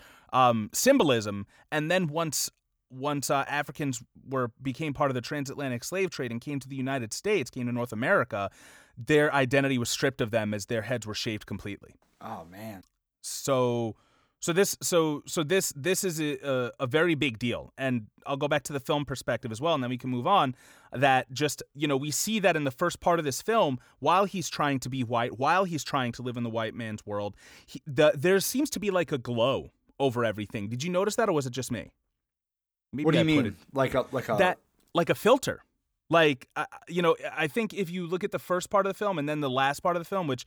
um, symbolism. And then once once uh, Africans were became part of the transatlantic slave trade and came to the United States, came to North America, their identity was stripped of them as their heads were shaved completely. Oh man! So. So, this, so, so this, this is a, a very big deal. And I'll go back to the film perspective as well, and then we can move on. That just, you know, we see that in the first part of this film, while he's trying to be white, while he's trying to live in the white man's world, he, the, there seems to be like a glow over everything. Did you notice that, or was it just me? Maybe what do you I mean? Put it, like, a, like, a- that, like a filter. Like uh, you know, I think if you look at the first part of the film and then the last part of the film, which